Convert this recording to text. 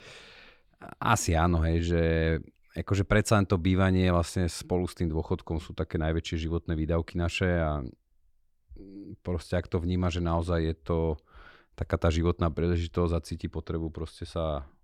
asi áno, hej, že akože predsa len to bývanie vlastne spolu s tým dôchodkom sú také najväčšie životné výdavky naše a proste ak to vníma, že naozaj je to taká tá životná príležitosť a cíti potrebu proste sa